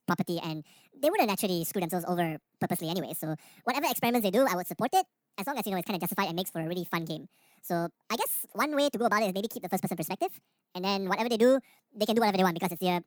property and they wouldn't actually screw themselves over purposely anyway. So whatever experiments they do, I would support it. As long as you know it's kinda justified and makes for a really fun game. So I guess one way to go about it is maybe keep the first person perspective. And then whatever they do, they can do whatever they want because it's their